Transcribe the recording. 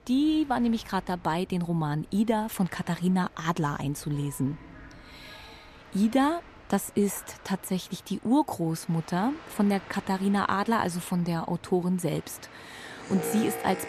die war nämlich gerade dabei, den Roman Ida von Katharina Adler einzulesen. Ida, das ist tatsächlich die Urgroßmutter von der Katharina Adler, also von der Autorin selbst. Und sie ist als